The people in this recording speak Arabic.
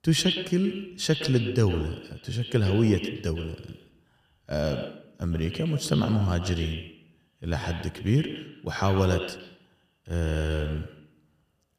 تشكل شكل الدولة تشكل هوية الدولة أمريكا مجتمع مهاجرين إلى حد كبير وحاولت